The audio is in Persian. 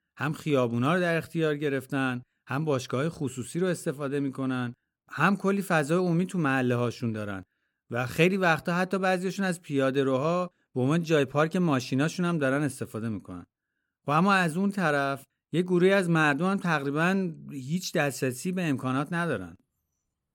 هم خیابونا رو در اختیار گرفتن هم باشگاه خصوصی رو استفاده میکنن هم کلی فضای عمومی تو محله هاشون دارن و خیلی وقتا حتی بعضیشون از پیاده روها به عنوان جای پارک ماشیناشون هم دارن استفاده میکنن و اما از اون طرف یه گروهی از مردم هم تقریبا هیچ دسترسی به امکانات ندارن